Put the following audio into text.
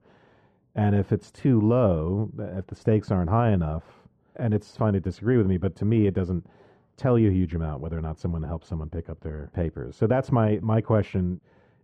And if it's too low, if the stakes aren't high enough and it's fine to disagree with me, but to me it doesn't tell you a huge amount whether or not someone helps someone pick up their papers. So that's my my question